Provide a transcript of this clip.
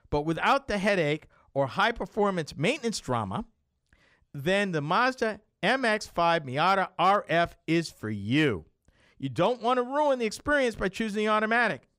but without the headache, or high performance maintenance drama, then the Mazda MX5 Miata RF is for you. You don't wanna ruin the experience by choosing the automatic.